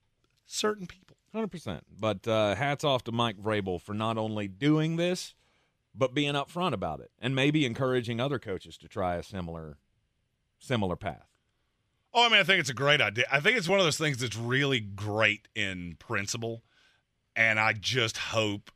certain people. Hundred percent. But uh, hats off to Mike Vrabel for not only doing this, but being upfront about it, and maybe encouraging other coaches to try a similar, similar path. Oh, I mean, I think it's a great idea. I think it's one of those things that's really great in principle, and I just hope